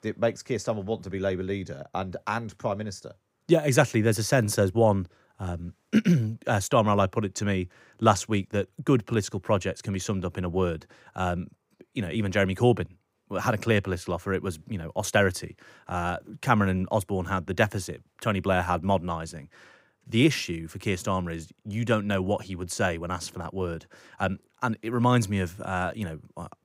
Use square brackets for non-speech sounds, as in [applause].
that makes Keir Starmer want to be Labour leader and and prime minister? Yeah, exactly. There's a sense. There's one. Um, [clears throat] uh, Starmer, Ally put it to me last week that good political projects can be summed up in a word. Um, you know, even Jeremy Corbyn had a clear political offer. It was, you know, austerity. Uh, Cameron and Osborne had the deficit. Tony Blair had modernising. The issue for Keir Starmer is you don't know what he would say when asked for that word. Um, and it reminds me of, uh, you know, uh,